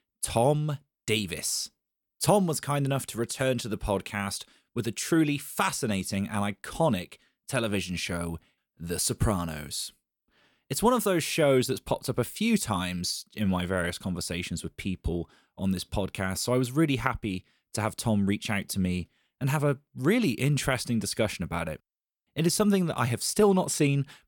tom davis tom was kind enough to return to the podcast with a truly fascinating and iconic television show the sopranos it's one of those shows that's popped up a few times in my various conversations with people on this podcast. So I was really happy to have Tom reach out to me and have a really interesting discussion about it. It is something that I have still not seen,